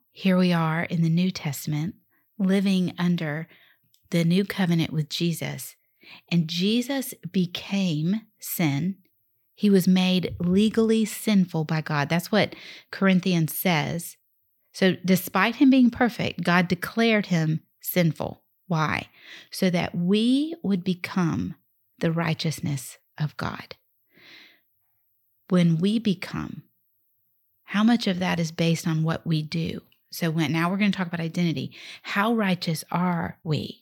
here we are in the New Testament, living under the new covenant with Jesus. And Jesus became sin. He was made legally sinful by God. That's what Corinthians says. So, despite him being perfect, God declared him sinful. Why? So that we would become the righteousness of God. When we become, how much of that is based on what we do? So, when, now we're going to talk about identity. How righteous are we?